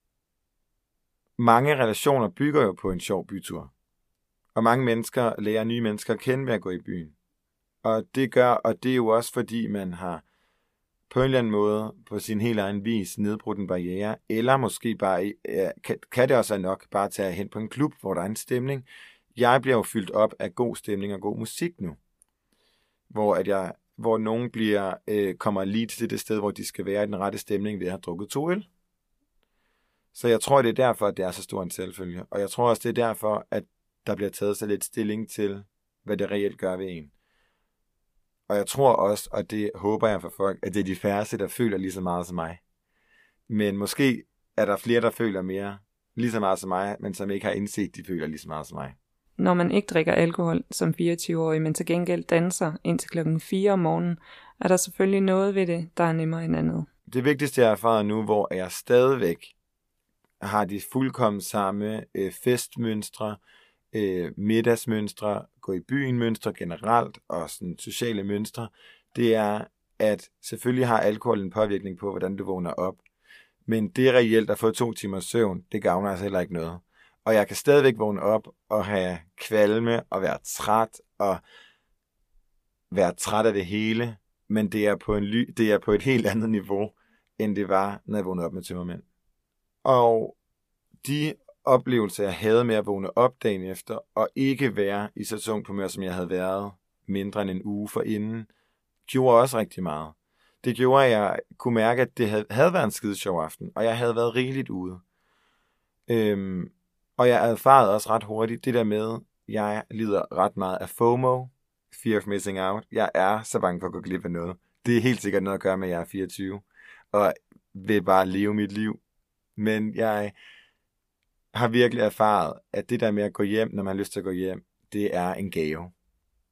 mange relationer bygger jo på en sjov bytur. Og mange mennesker lærer nye mennesker at kende ved at gå i byen. Og det gør, og det er jo også fordi, man har på en eller anden måde, på sin helt egen vis, nedbrudt en barriere, eller måske bare, kan, det også nok, bare tage hen på en klub, hvor der er en stemning. Jeg bliver jo fyldt op af god stemning og god musik nu. Hvor, at jeg, hvor nogen bliver, øh, kommer lige til det, det, sted, hvor de skal være i den rette stemning, ved at have drukket to el. Så jeg tror, det er derfor, at det er så stor en selvfølge. Og jeg tror også, det er derfor, at der bliver taget så lidt stilling til, hvad det reelt gør ved en. Og jeg tror også, og det håber jeg for folk, at det er de færreste, der føler lige så meget som mig. Men måske er der flere, der føler mere lige så meget som mig, men som ikke har indset, de føler lige så meget som mig. Når man ikke drikker alkohol som 24-årig, men til gengæld danser indtil kl. 4 om morgenen, er der selvfølgelig noget ved det, der er nemmere end andet. Det vigtigste, jeg har nu, hvor jeg stadigvæk har de fuldkommen samme festmønstre, middagsmønstre, gå i byen mønstre generelt, og sådan sociale mønstre, det er, at selvfølgelig har alkohol en påvirkning på, hvordan du vågner op. Men det reelt at få to timer søvn, det gavner altså heller ikke noget. Og jeg kan stadigvæk vågne op og have kvalme og være træt og være træt af det hele, men det er, på en ly- det er på et helt andet niveau, end det var, når jeg vågnede op med tømmermænd. Og de oplevelse, jeg havde med at vågne op dagen efter, og ikke være i så tungt humør, som jeg havde været, mindre end en uge forinden, gjorde også rigtig meget. Det gjorde, at jeg kunne mærke, at det havde været en skide aften, og jeg havde været rigeligt ude. Øhm, og jeg erfarede også ret hurtigt det der med, at jeg lider ret meget af FOMO, Fear of Missing Out. Jeg er så bange for at gå glip af noget. Det er helt sikkert noget at gøre med, at jeg er 24, og vil bare leve mit liv. Men jeg har virkelig erfaret, at det der med at gå hjem, når man har lyst til at gå hjem, det er en gave.